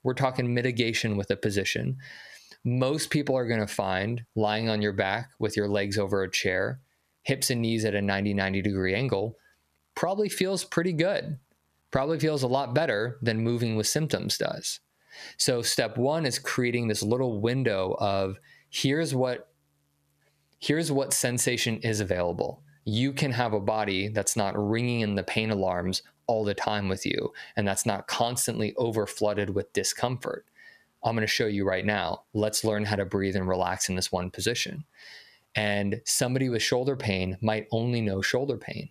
We're talking mitigation with a position. Most people are going to find lying on your back with your legs over a chair, hips and knees at a 90, 90 degree angle, probably feels pretty good probably feels a lot better than moving with symptoms does so step 1 is creating this little window of here's what here's what sensation is available you can have a body that's not ringing in the pain alarms all the time with you and that's not constantly over flooded with discomfort i'm going to show you right now let's learn how to breathe and relax in this one position and somebody with shoulder pain might only know shoulder pain